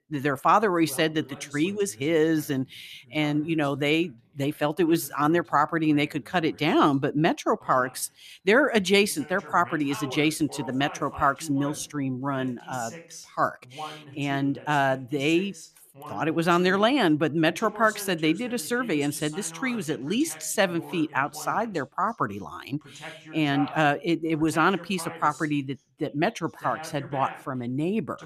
their father already said that the tree was his and and you know they they felt it was on their property and they could cut it down but metro parks they're adjacent their property is adjacent to the metro parks millstream run uh, park and uh, they Thought it was on their land, but Metro Parks said they did a survey and said this tree was at least seven feet outside their property line. And uh, it, it was on a piece of property that, that Metro Parks had bought from a neighbor.